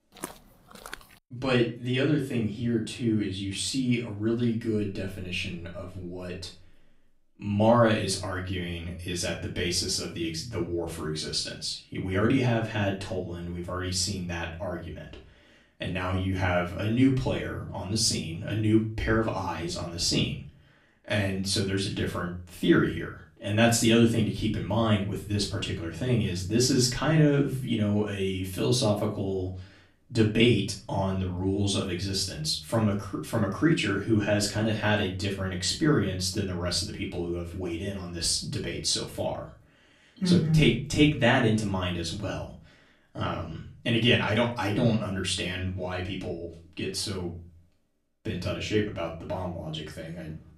but the other thing here too, is you see a really good definition of what Mara is arguing is at the basis of the, ex- the war for existence. We already have had Toland. We've already seen that argument. And now you have a new player on the scene, a new pair of eyes on the scene and so there's a different theory here and that's the other thing to keep in mind with this particular thing is this is kind of you know a philosophical debate on the rules of existence from a from a creature who has kind of had a different experience than the rest of the people who have weighed in on this debate so far mm-hmm. so take take that into mind as well um and again i don't i don't understand why people get so bent out of shape about the bomb logic thing i